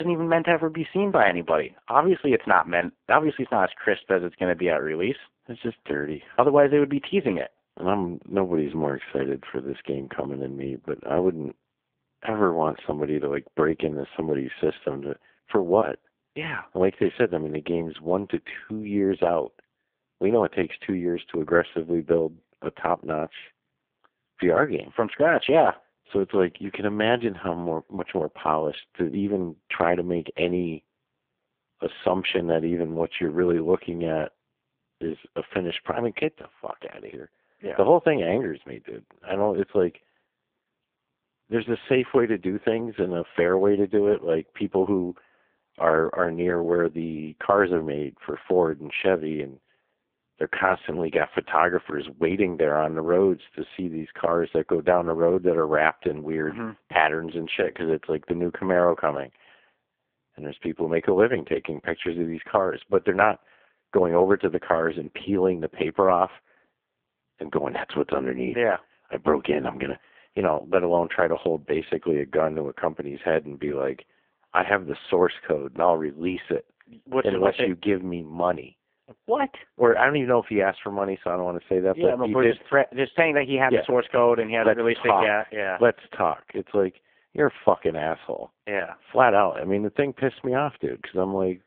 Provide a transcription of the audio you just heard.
even meant to ever be seen by anybody. Obviously it's not meant obviously it's not as crisp as it's gonna be at release. It's just dirty. Otherwise they would be teasing it. And I'm nobody's more excited for this game coming in me, but I wouldn't ever want somebody to like break into somebody's system to for what? Yeah. And like they said, I mean, the game's one to two years out. We know it takes two years to aggressively build a top notch VR game. From scratch, yeah. So it's like you can imagine how more much more polished to even try to make any assumption that even what you're really looking at is a finished priming mean, kit. The fuck out of here! Yeah, the whole thing angers me, dude. I don't. It's like there's a safe way to do things and a fair way to do it. Like people who are are near where the cars are made for Ford and Chevy and. They're constantly got photographers waiting there on the roads to see these cars that go down the road that are wrapped in weird mm-hmm. patterns and shit. Because it's like the new Camaro coming, and there's people who make a living taking pictures of these cars. But they're not going over to the cars and peeling the paper off and going, "That's what's underneath." Yeah, I broke in. I'm gonna, you know, let alone try to hold basically a gun to a company's head and be like, "I have the source code and I'll release it," Which unless is what you they- give me money. What? Or I don't even know if he asked for money, so I don't want to say that yeah, but, but he did. just threat just saying that he had yeah. the source code and he hasn't Let's released talk. it yet. Yeah. Let's talk. It's like you're a fucking asshole. Yeah. Flat out. I mean the thing pissed me off, dude, because I'm like,